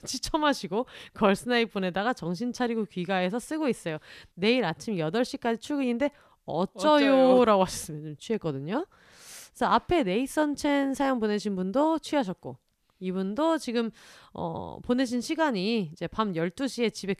치첨마시고걸스나이 보내다가 정신 차리고 귀가해서 쓰고 있어요 내일 아침 8시 출근인데 어쩌요라고 하셨으면 좀 취했거든요. 그래서 앞에 네이선 첸 사연 보내신 분도 취하셨고. 이분도 지금 어, 보내신 시간이 이제 밤 12시에 집에